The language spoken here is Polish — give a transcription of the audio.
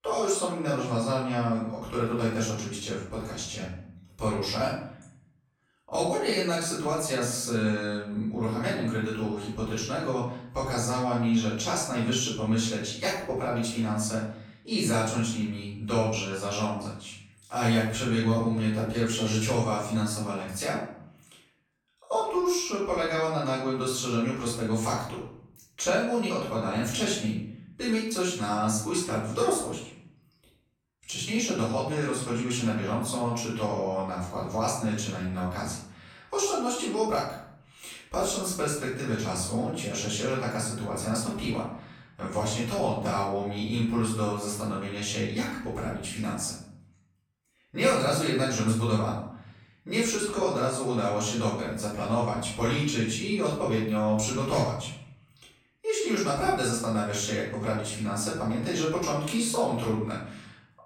to już są inne rozważania, które tutaj też oczywiście w podcaście poruszę. Ogólnie jednak sytuacja z uruchamianiem kredytu hipotecznego pokazała mi, że czas najwyższy pomyśleć, jak poprawić finanse i zacząć nimi dobrze zarządzać. A jak przebiegła u mnie ta pierwsza życiowa finansowa lekcja? Otóż polegała na nagłym dostrzeżeniu prostego faktu. Czemu nie odkładałem wcześniej, by mieć coś na swój start w dorosłość? Wcześniejsze dochody rozchodziły się na bieżąco, czy to na wkład własny, czy na inne okazje. Oszczędności było brak. Patrząc z perspektywy czasu, cieszę się, że taka sytuacja nastąpiła. Właśnie to dało mi impuls do zastanowienia się, jak poprawić finanse. Nie od razu jednak rzem zbudowano. Nie wszystko od razu udało się dograć, zaplanować, policzyć i odpowiednio przygotować. Jeśli już naprawdę zastanawiasz się, jak poprawić finanse, pamiętaj, że początki są trudne.